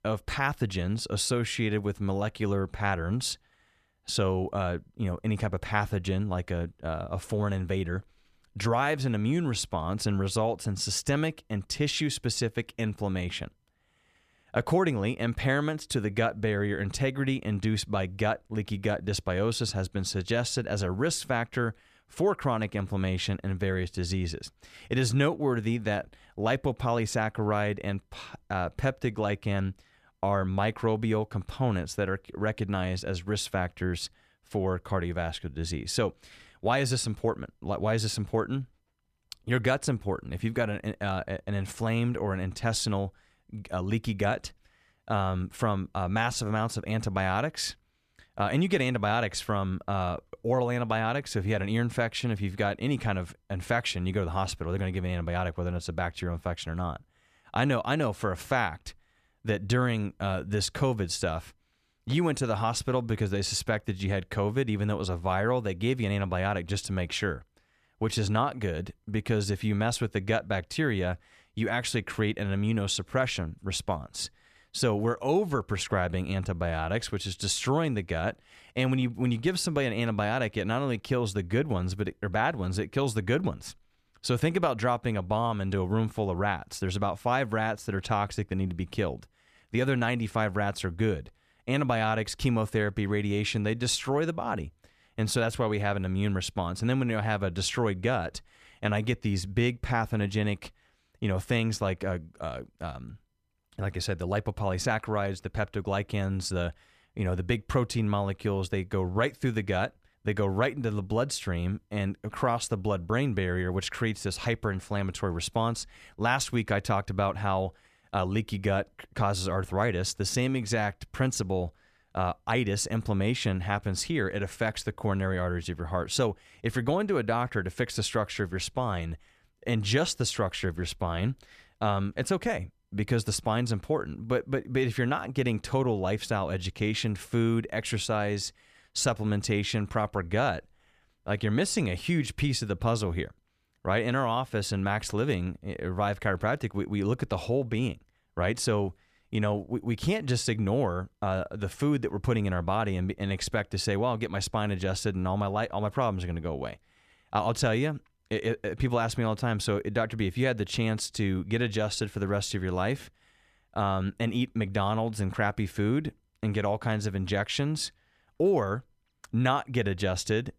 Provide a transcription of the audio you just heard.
of pathogens associated with molecular patterns so uh, you know any type of pathogen like a, uh, a foreign invader drives an immune response and results in systemic and tissue specific inflammation Accordingly, impairments to the gut barrier integrity induced by gut leaky gut dysbiosis has been suggested as a risk factor for chronic inflammation and in various diseases. It is noteworthy that lipopolysaccharide and uh, peptidoglycan are microbial components that are recognized as risk factors for cardiovascular disease. So, why is this important? Why is this important? Your guts important. If you've got an uh, an inflamed or an intestinal a leaky gut um, from uh, massive amounts of antibiotics uh, and you get antibiotics from uh, oral antibiotics so if you had an ear infection if you've got any kind of infection you go to the hospital they're going to give you an antibiotic whether or not it's a bacterial infection or not i know I know for a fact that during uh, this covid stuff you went to the hospital because they suspected you had covid even though it was a viral they gave you an antibiotic just to make sure which is not good because if you mess with the gut bacteria you actually create an immunosuppression response so we're over prescribing antibiotics which is destroying the gut and when you, when you give somebody an antibiotic it not only kills the good ones but the bad ones it kills the good ones so think about dropping a bomb into a room full of rats there's about 5 rats that are toxic that need to be killed the other 95 rats are good antibiotics chemotherapy radiation they destroy the body and so that's why we have an immune response and then when you have a destroyed gut and i get these big pathogenic you know things like uh, uh, um, like i said the lipopolysaccharides the peptoglycans the you know the big protein molecules they go right through the gut they go right into the bloodstream and across the blood brain barrier which creates this hyperinflammatory response last week i talked about how a leaky gut causes arthritis the same exact principle uh, itis, inflammation happens here it affects the coronary arteries of your heart so if you're going to a doctor to fix the structure of your spine and just the structure of your spine um, it's okay because the spine's important but but but if you're not getting total lifestyle education food exercise supplementation proper gut like you're missing a huge piece of the puzzle here right in our office in max living Revive chiropractic we, we look at the whole being right so you know we, we can't just ignore uh, the food that we're putting in our body and, and expect to say well I'll get my spine adjusted and all my light all my problems are going to go away I'll tell you it, it, people ask me all the time so uh, dr b if you had the chance to get adjusted for the rest of your life um, and eat mcdonald's and crappy food and get all kinds of injections or not get adjusted